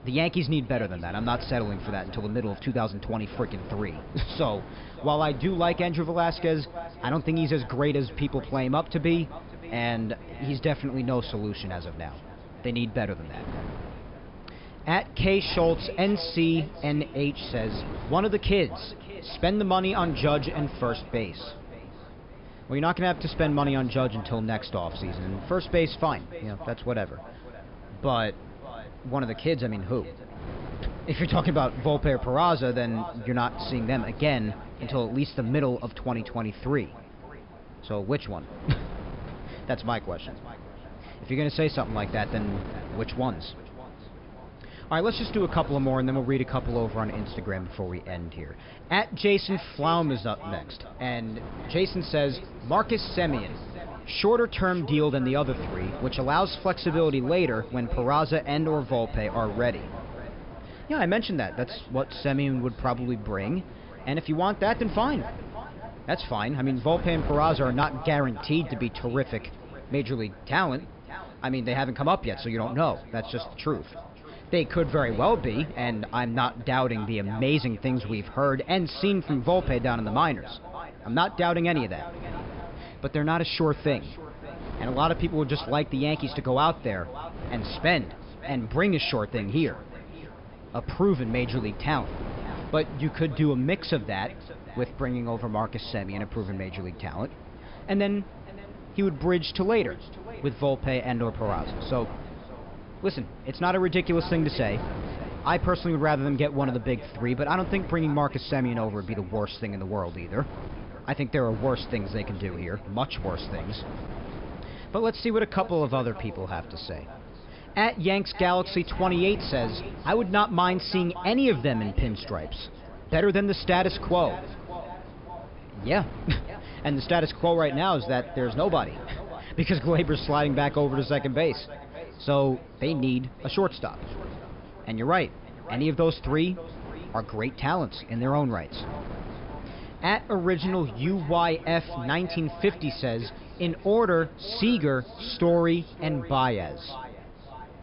The Yankees need better than that. I'm not settling for that until the middle of 2020, freaking three. so, while I do like Andrew Velasquez, I don't think he's as great as people play him up to be. And he's definitely no solution as of now. They need better than that. At K Schultz, NCNH says, One of the kids, spend the money on Judge and first base. Well, you're not going to have to spend money on Judge until next off offseason. And first base, fine. You know, that's whatever. But. One of the kids, I mean, who? If you're talking about Volpe Peraza, then you're not seeing them again until at least the middle of 2023. So, which one? That's my question. If you're going to say something like that, then which ones? All right, let's just do a couple of more and then we'll read a couple over on Instagram before we end here. At Jason Flaum is up next, and Jason says, Marcus Semyon. Shorter term deal than the other three, which allows flexibility later when Peraza and Or Volpe are ready. Yeah, I mentioned that. That's what Semyon would probably bring. And if you want that, then fine. That's fine. I mean Volpe and Peraza are not guaranteed to be terrific major league talent. I mean they haven't come up yet, so you don't know. That's just the truth. They could very well be, and I'm not doubting the amazing things we've heard and seen from Volpe down in the minors. I'm not doubting any of that but they're not a sure thing. And a lot of people would just like the Yankees to go out there and spend and bring a sure thing here, a proven major league talent. But you could do a mix of that with bringing over Marcus Semien, a proven major league talent, and then he would bridge to later with Volpe and or Peraza, So listen, it's not a ridiculous thing to say. I personally would rather them get one of the big 3, but I don't think bringing Marcus Semien over would be the worst thing in the world either. I think there are worse things they can do here, much worse things. But let's see what a couple of other people have to say. At Yank's Galaxy 28 says, I would not mind seeing any of them in pinstripes, better than the status quo. Yeah. and the status quo right now is that there's nobody because Glaber's sliding back over to second base. So they need a shortstop. And you're right, any of those three are great talents in their own rights. At original UYF 1950 says, in order, Seeger, Story, and Baez.